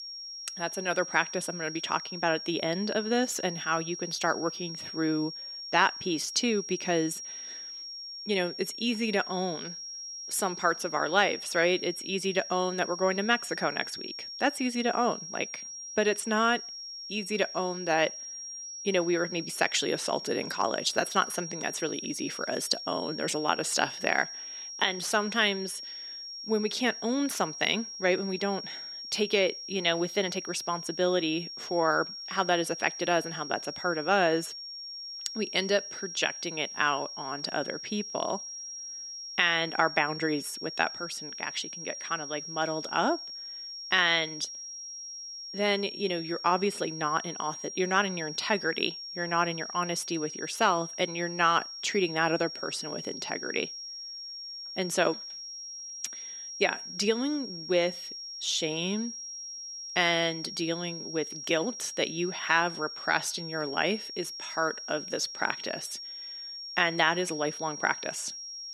that's another practice I'm going to be talking about at the end of this and how you can start working through that piece too, because. You know, it's easy to own some parts of our lives, right? It's easy to own that we're going to Mexico next week. That's easy to own. Like, but it's not easy to own that, you know, we were maybe sexually assaulted in college. That's not something that's really easy for us to own. There's a lot of stuff there. And sometimes when we can't own something, right? When we don't take it, you know, within and take responsibility for how that has affected us and how that's a part of us we end up projecting it out onto other people and our boundaries with that person actually can get kind of like muddled up and then you know you're obviously not in auth you're not in your integrity you're not in your honesty with yourself and you're not treating that other person with integrity and so yeah dealing with shame and dealing with guilt that you have repressed in your life is part of this practice. And that is a lifelong practice.